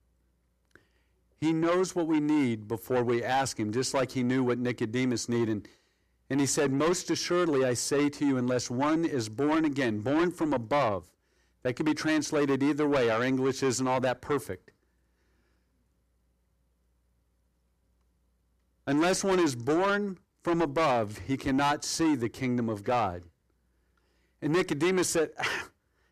He knows what we need before we ask him, just like he knew what Nicodemus needed. And he said, Most assuredly, I say to you, unless one is born again, born from above, that could be translated either way. Our English isn't all that perfect. Unless one is born from above, he cannot see the kingdom of God. And Nicodemus said,